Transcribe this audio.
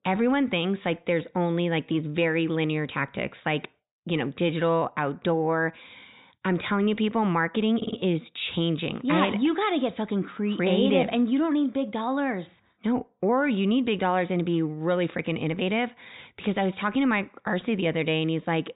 everyone thinks like there's only like these very linear tactics, like you know, digital, outdoor. I'm telling you, people, marketing is changing. Yeah, and you got to get fucking creative, creative, and you don't need big dollars. No, or you need big dollars and to be really freaking innovative. Because I was talking to my R.C. the other day, and he's like,